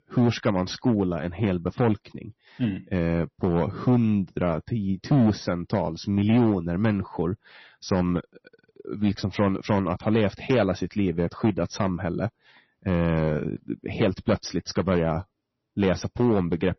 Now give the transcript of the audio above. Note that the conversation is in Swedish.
hur ska man skola en hel befolkning, mm. eh, på hundratusentals miljoner människor, som Liksom från, från att ha levt hela sitt liv i ett skyddat samhälle eh, helt plötsligt ska börja läsa på om